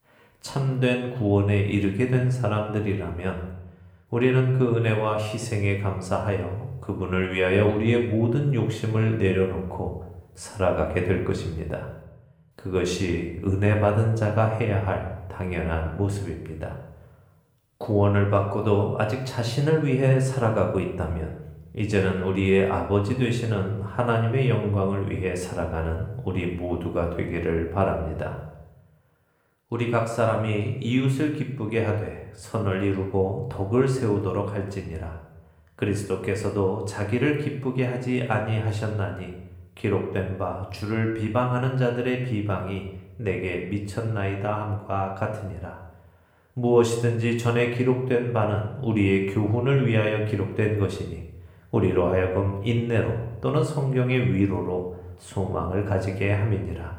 참된 구원에 이르게 된 사람들이라면 우리는 그 은혜와 희생에 감사하여 그분을 위하여 우리의 모든 욕심을 내려놓고 살아가게 될 것입니다. 그것이 은혜 받은 자가 해야 할 당연한 모습입니다. 구원을 받고도 아직 자신을 위해 살아가고 있다면 이제는 우리의 아버지 되시는 하나님의 영광을 위해 살아가는 우리 모두가 되기를 바랍니다. 우리 각 사람이 이웃을 기쁘게 하되 선을 이루고 덕을 세우도록 할지니라. 그리스도께서도 자기를 기쁘게 하지 아니하셨나니 기록된 바 주를 비방하는 자들의 비방이 내게 미쳤나이다 함과 같으니라. 무엇이든지 전에 기록된 바는 우리의 교훈을 위하여 기록된 것이니 우리로 하여금 인내로 또는 성경의 위로로 소망을 가지게 하매니라